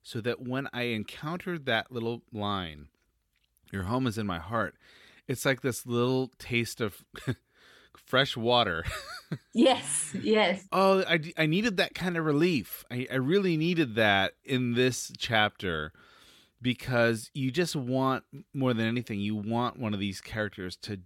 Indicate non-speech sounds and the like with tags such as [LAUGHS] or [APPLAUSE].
so that when i encounter that little line your home is in my heart it's like this little taste of [LAUGHS] Fresh water, [LAUGHS] yes, yes oh I, I needed that kind of relief. I, I really needed that in this chapter because you just want more than anything you want one of these characters to